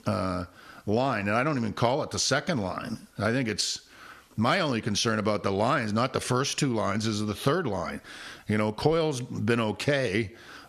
Uh, line, and I don't even call it the second line. I think it's my only concern about the lines, not the first two lines, is the third line. You know, Coyle's been okay,